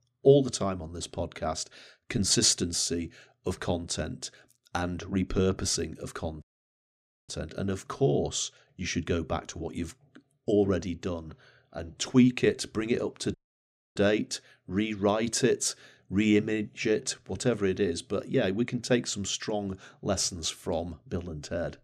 all the time on this podcast consistency of content and repurposing of content and of course you should go back to what you've already done and tweak it bring it up to date rewrite it re-image it whatever it is but yeah we can take some strong lessons from bill and ted